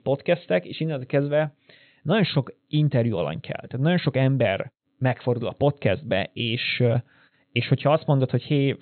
podcastek, és innen kezdve nagyon sok interjú alany kell. Tehát nagyon sok ember megfordul a podcastbe, és, és hogyha azt mondod, hogy hé,